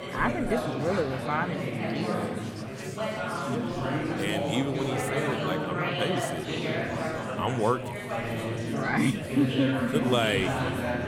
I think this is really refining his skills. Yeah. And even when he said, like, I'm not babysitting, I'm working. Right, like